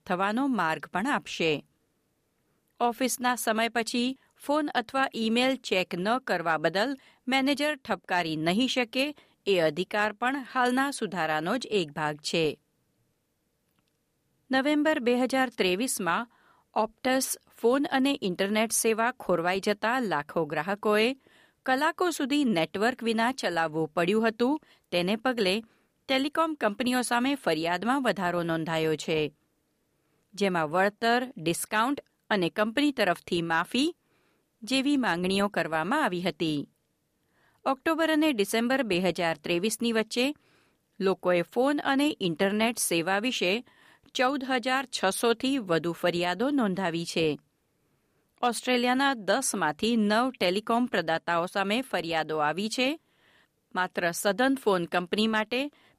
થવાનો માર્ગ પણ આપશે ઓફિસના સમય પછી ફોન અથવા ઇમેલ ચેક ન કરવા બદલ મેનેજર ઠપકારી નહીં શકે એ અધિકાર પણ હાલના સુધારાનો જ એક ભાગ છે નવેમ્બર બે હજાર ત્રેવીસમાં ઓપ્ટસ ફોન અને ઇન્ટરનેટ સેવા ખોરવાઈ જતા લાખો ગ્રાહકોએ કલાકો સુધી નેટવર્ક વિના ચલાવવું પડ્યું હતું તેને પગલે ટેલિકોમ કંપનીઓ સામે ફરિયાદમાં વધારો નોંધાયો છે જેમાં વળતર ડિસ્કાઉન્ટ અને કંપની તરફથી માફી જેવી માંગણીઓ કરવામાં આવી હતી ઓક્ટોબર અને ડિસેમ્બર બે હજાર ત્રેવીસની વચ્ચે લોકોએ ફોન અને ઇન્ટરનેટ સેવા વિશે ચૌદ હજાર છ થી વધુ ફરિયાદો નોંધાવી છે ઓસ્ટ્રેલિયાના દસમાંથી નવ ટેલિકોમ પ્રદાતાઓ સામે ફરિયાદો આવી છે માત્ર સદન ફોન કંપની માટે